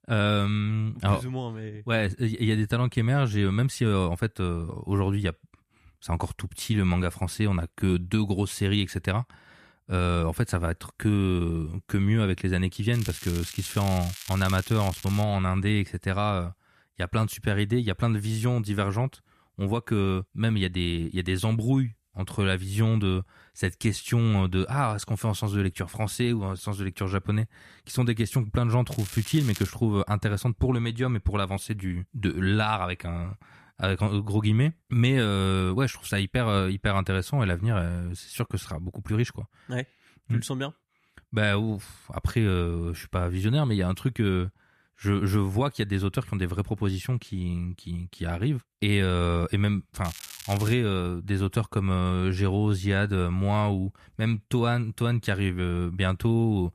Plus alors, ou moi mais. Ouais, il y a des talents qui émergent, et même si, euh, en fait, euh, aujourd'hui, y a... c'est encore tout petit le manga français, on n'a que deux grosses séries, etc. Euh, en fait ça va être que que mieux avec les années qui viennent, parce que ce qui se fait en, en amateur en ce moment, en indé, etc., il euh, y a plein de super idées, il y a plein de visions divergentes. On voit que même il y, y a des embrouilles entre la vision de cette question de ⁇ Ah, est-ce qu'on fait en sens de lecture français ou en sens de lecture japonais ?⁇ qui sont des questions que plein de gens trouvent futiles, mais que je trouve intéressantes pour le médium et pour l'avancée du de l'art avec un... Avec un gros guillemets, mais euh, ouais, je trouve ça hyper, hyper intéressant. Et l'avenir, c'est sûr que ce sera beaucoup plus riche, quoi. Ouais, tu mmh. le sens bien? Ben, ouf. après, euh, je suis pas visionnaire, mais il y a un truc, euh, je, je vois qu'il y a des auteurs qui ont des vraies propositions qui, qui, qui arrivent, et, euh, et même enfin. En vrai, euh, des auteurs comme Jero, euh, Ziad, euh, moi ou même Toan, Toan qui arrive euh, bientôt,